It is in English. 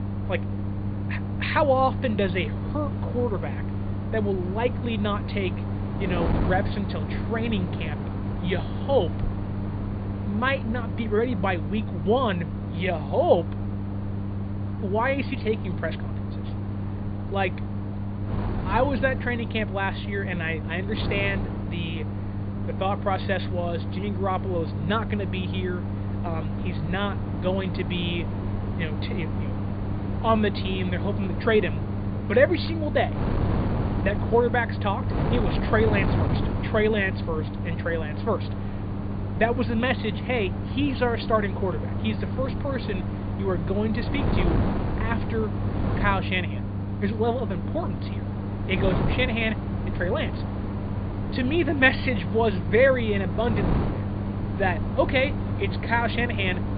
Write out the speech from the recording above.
like how often does a hurt quarterback that will likely not take you know reps until training camp, you hope, might not be ready by week one, you hope. Why is he taking press conferences? Like, I was at training camp last year, and I, I understand the the thought process was Jimmy Garoppolo is not going to be here. Um, he's not going to be, you know, t- you know, on the team. They're hoping to trade him. But every single day that quarterbacks talked, it was Trey Lance first, Trey Lance first, and Trey Lance first. That was the message. Hey, he's our starting quarterback. He's the first person you are going to speak to after Kyle Shanahan. There's a level of importance here. It goes Shanahan and Trey Lance. To me, the message was very and abundantly clear that, okay, it's Kyle Shanahan